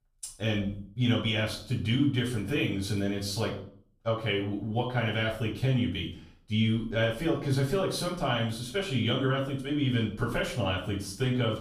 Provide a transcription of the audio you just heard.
and you know, be asked to do different things. And then it's like, okay, w- what kind of athlete can you be? Do you? I feel because I feel like sometimes, especially younger athletes, maybe even professional athletes, think of,